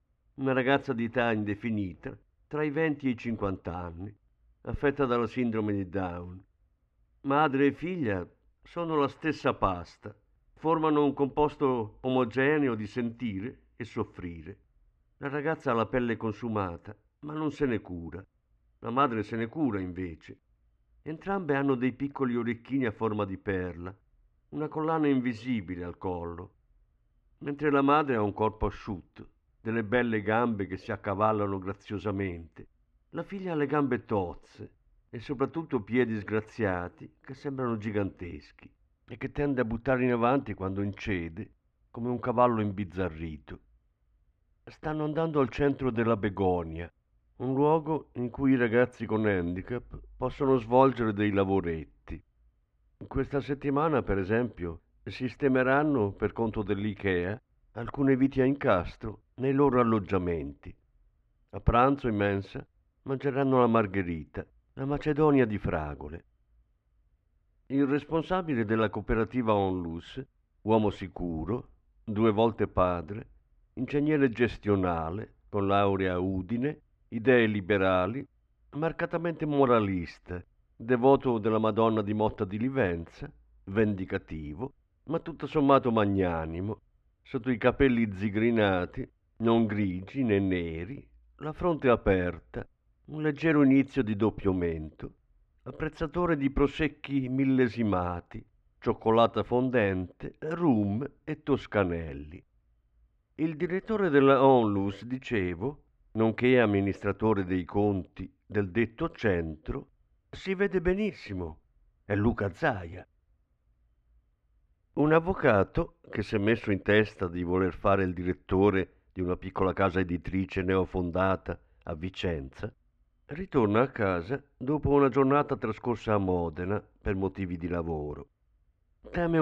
una ragazza di età indefinita, tra i 20 e i 50 anni, affetta dalla sindrome di Down. Madre e figlia sono la stessa pasta, formano un composto omogeneo di sentire, e soffrire. La ragazza ha la pelle consumata, ma non se ne cura. La madre se ne cura invece. Entrambe hanno dei piccoli orecchini a forma di perla, una collana invisibile al collo. Mentre la madre ha un corpo asciutto, delle belle gambe che si accavallano graziosamente. La figlia ha le gambe tozze e soprattutto piedi sgraziati che sembrano giganteschi e che tende a buttare in avanti quando incede come un cavallo imbizzarrito stanno andando al centro della Begonia, un luogo in cui i ragazzi con handicap possono svolgere dei lavoretti. Questa settimana, per esempio, sistemeranno, per conto dell'Ikea, alcune viti a incastro nei loro alloggiamenti. A pranzo in mensa mangeranno la margherita, la Macedonia di fragole. Il responsabile della cooperativa Onlus, uomo sicuro, due volte padre, Ingegnere gestionale, con laurea Udine, idee liberali, marcatamente moralista, devoto della Madonna di Motta di Livenza, vendicativo, ma tutto sommato magnanimo, sotto i capelli zigrinati, non grigi né neri, la fronte aperta, un leggero inizio di doppio mento, apprezzatore di prosecchi millesimati, cioccolata fondente, rum e toscanelli. Il direttore della Onlus, dicevo, nonché amministratore dei conti del detto centro, si vede benissimo, è Luca Zaia. Un avvocato che si è messo in testa di voler fare il direttore di una piccola casa editrice neofondata a Vicenza, ritorna a casa dopo una giornata trascorsa a Modena per motivi di lavoro. Teme